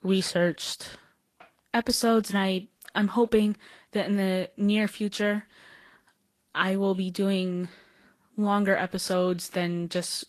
researched episodes and I, I'm hoping that in the near future I will be doing longer episodes than just